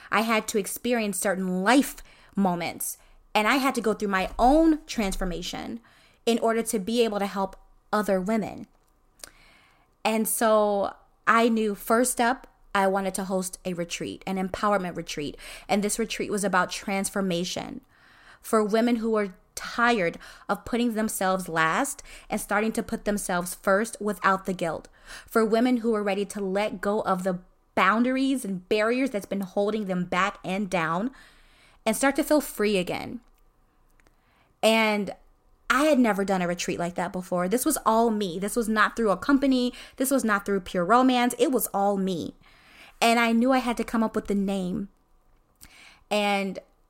i had to experience certain life moments and i had to go through my own transformation in order to be able to help other women and so i knew first up i wanted to host a retreat an empowerment retreat and this retreat was about transformation for women who are tired of putting themselves last and starting to put themselves first without the guilt for women who are ready to let go of the boundaries and barriers that's been holding them back and down and start to feel free again and I had never done a retreat like that before this was all me this was not through a company this was not through pure romance it was all me and I knew I had to come up with the name and